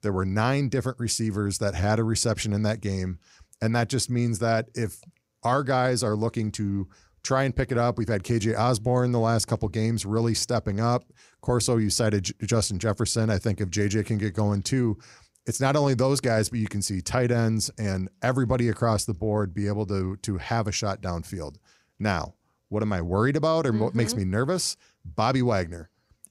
There were nine different receivers that had a reception in that game. And that just means that if our guys are looking to try and pick it up, we've had KJ Osborne the last couple games really stepping up. Corso, you cited J- Justin Jefferson. I think if JJ can get going too. It's not only those guys, but you can see tight ends and everybody across the board be able to to have a shot downfield. Now, what am I worried about or mm-hmm. what makes me nervous? Bobby Wagner.